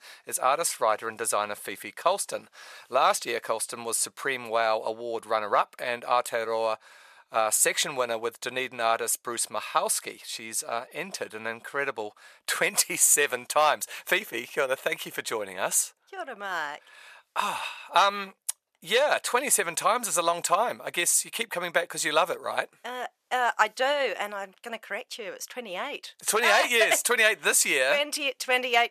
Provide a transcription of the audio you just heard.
is artist writer and designer fifi colston last year colston was supreme wow award runner up and Aotearoa uh, section winner with dunedin artist bruce mahalski she's uh, entered an incredible 27 times fifi Yoda, thank you for joining us Kia ora, mark oh, um, yeah 27 times is a long time i guess you keep coming back because you love it right uh, uh, I do, and I'm going to correct you. It's 28. 28 years. 28 this year. 20,